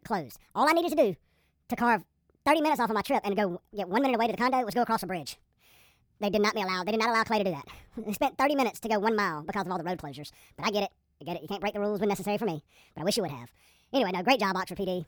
closed. All I needed to do to carve. Thirty minutes off of my trip and to go get one minute away to the condo was go across a bridge. They did not me allow. They did not allow Clay to do that. They spent thirty minutes to go one mile because of all the road closures. But I get it, I get it. You can't break the rules when necessary for me. But I wish you would have. Anyway, no great job Oxford PD